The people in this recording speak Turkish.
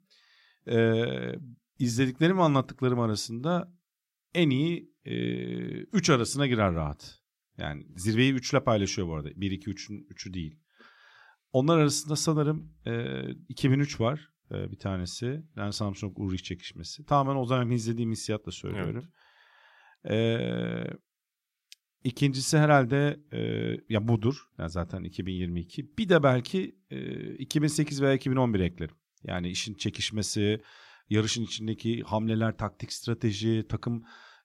E, i̇zlediklerim ve anlattıklarım arasında en iyi 3 e, arasına girer rahat. Yani zirveyi 3 ile paylaşıyor bu arada. 1, 2, 3'ün 3'ü değil. Onlar arasında sanırım e, 2003 var e, bir tanesi. Yani Samsung-Urrich çekişmesi. Tamamen o zaman izlediğim hissiyatla söylüyorum. Evet. Ee, ikincisi herhalde e, ya budur ya yani zaten 2022. Bir de belki e, 2008 veya 2011 eklerim. Yani işin çekişmesi, yarışın içindeki hamleler, taktik-strateji, takım